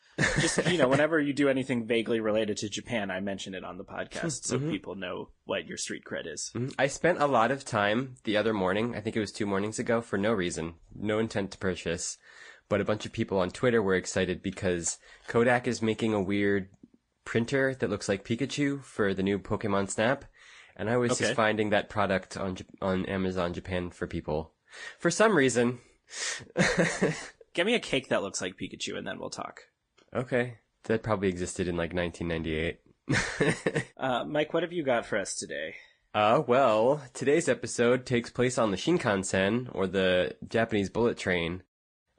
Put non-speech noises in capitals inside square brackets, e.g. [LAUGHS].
Just you know, [LAUGHS] whenever you do anything vaguely related to Japan, I mention it on the podcast so mm-hmm. people know what your street cred is. Mm-hmm. I spent a lot of time the other morning. I think it was two mornings ago for no reason, no intent to purchase. But a bunch of people on Twitter were excited because Kodak is making a weird printer that looks like Pikachu for the new Pokemon Snap. And I was okay. just finding that product on, on Amazon Japan for people for some reason. [LAUGHS] Get me a cake that looks like Pikachu and then we'll talk. Okay. That probably existed in like 1998. [LAUGHS] uh, Mike, what have you got for us today? Uh, well, today's episode takes place on the Shinkansen or the Japanese bullet train